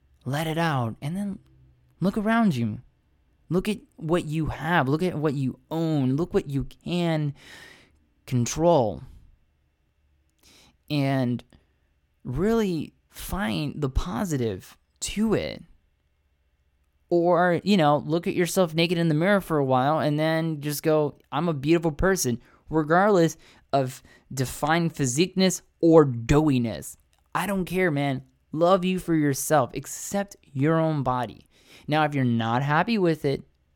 let it out and then. Look around you. Look at what you have. Look at what you own. Look what you can control and really find the positive to it. Or, you know, look at yourself naked in the mirror for a while and then just go, I'm a beautiful person, regardless of defined physiqueness or doughiness. I don't care, man. Love you for yourself, accept your own body. Now, if you're not happy with it,